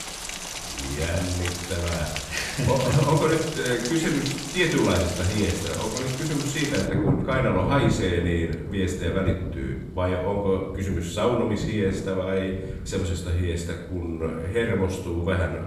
Jännittävää. Onko nyt kysymys tietynlaisesta hiestä? Onko nyt kysymys siitä, että kun kainalo haisee, niin viestejä välittyy? Vai onko kysymys saunomishiestä vai semmoisesta hiestä, kun hermostuu vähän